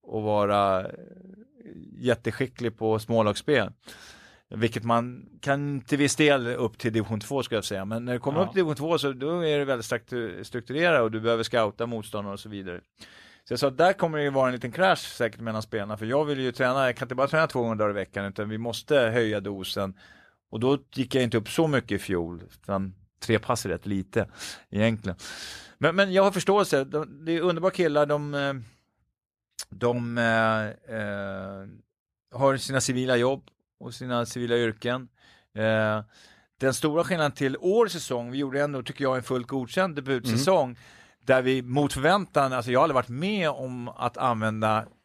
och vara jätteskicklig på smålagsspel vilket man kan till viss del upp till division 2 ska jag säga, men när du kommer ja. upp till division 2 så då är det väldigt struktur- strukturerad och du behöver scouta motståndare och så vidare. Så jag sa där kommer det ju vara en liten crash säkert mellan spelarna, för jag vill ju träna, jag kan inte bara träna två gånger i veckan utan vi måste höja dosen. Och då gick jag inte upp så mycket i fjol, utan tre pass rätt lite egentligen. Men jag har förståelse, det är underbara killar, de, de, de, de, de, de har sina civila jobb, och sina civila yrken. Eh, den stora skillnaden till Årssäsong, vi gjorde ändå tycker jag en fullt godkänd debutsäsong, mm-hmm. där vi mot förväntan, alltså jag har aldrig varit med om att använda